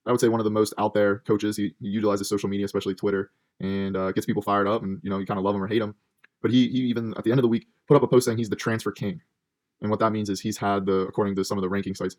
I would say, one of the most out there coaches. He, he utilizes social media, especially Twitter, and uh, gets people fired up. And, you know, you kind of love him or hate him. But he, he even, at the end of the week, put up a post saying he's the transfer king. And what that means is he's had the, according to some of the ranking sites,